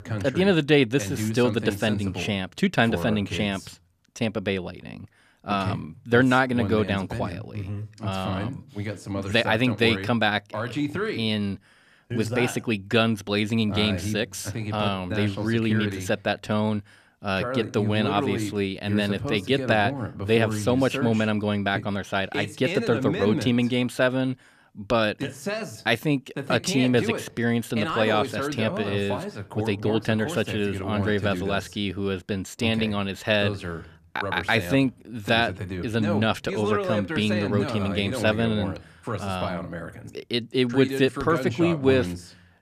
at the end of the day, this is still the defending champ, two time defending champs, Tampa Bay Lightning. Um, they're not going to go down quietly. Um, they, I think they come back in. With basically guns blazing in Game Six, um, they really need to set that tone, uh, get the win, obviously, and then if they get that, they have so much momentum going back on their side. I get that they're the road team in Game Seven, but I think a team as experienced in the playoffs as Tampa is, with a goaltender such as Andre Vasilevsky who has been standing on his head, I-, I think that is enough to overcome being the road team in Game Seven and um, it, it would fit perfectly with